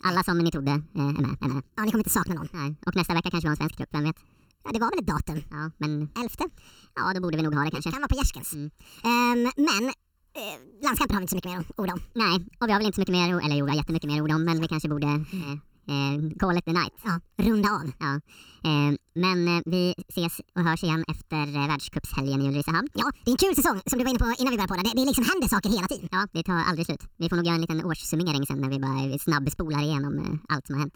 Alla som ni trodde eh, är, med, är ja, med, Ja, ni kommer inte sakna någon Nej, och nästa vecka kanske vi har en svensk trupp, vem vet? Ja, det var väl ett datum? Ja, men Elfte? Ja, då borde vi nog ha det kanske Det kan vara på Gerskens mm. um, men Uh, Landskampen har vi inte så mycket mer att orda om Nej, och vi har väl inte så mycket mer, eller, eller jo vi har jättemycket mer att om men ja. vi kanske borde... Uh, uh, call it the night Ja, uh, runda av Ja uh, uh, Men uh, vi ses och hörs igen efter uh, helgen i Ulricehamn Ja, det är en kul säsong som du var inne på innan vi började podda det. Det, det liksom händer saker hela tiden Ja, uh, det tar aldrig slut vi får nog göra en liten årssummering sen när vi bara snabbspolar igenom allt som har hänt.